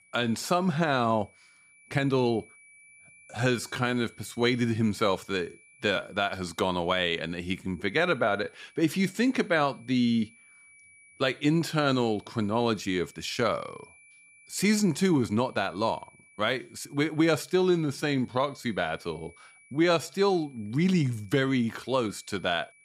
And somehow Kendall has kind of persuaded himself that that, that has gone away and that he can forget about it. But if you think about the like internal chronology of the show, season two was not that long right, we are still in the same proxy battle. we are still really very close to that